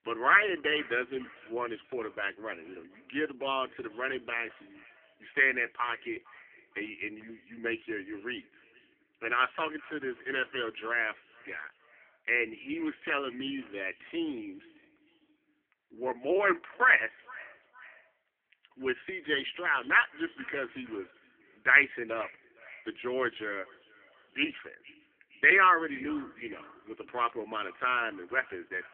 But Ryan Day doesn't want his quarterback running. You know, you give the ball to the running backs, you you stay in that pocket and you, and you, you make your, your reads. And I was talking to this NFL draft guy, and he was telling me that teams were more impressed with CJ Stroud, not just because he was dicing up the Georgia defense. They already knew, you know, with the proper amount of time and weapons that